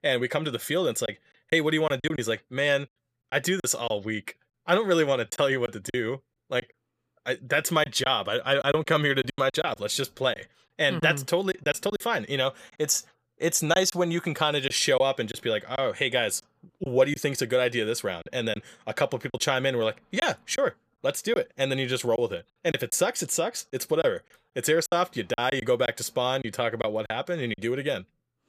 and we come to the field and it's like hey what do you want to do and he's like man i do this all week i don't really want to tell you what to do like I, that's my job I, I don't come here to do my job let's just play and mm-hmm. that's totally that's totally fine you know it's it's nice when you can kind of just show up and just be like, oh, hey, guys, what do you think is a good idea this round? And then a couple of people chime in. And we're like, yeah, sure, let's do it. And then you just roll with it. And if it sucks, it sucks. It's whatever. It's airsoft. You die, you go back to spawn, you talk about what happened and you do it again.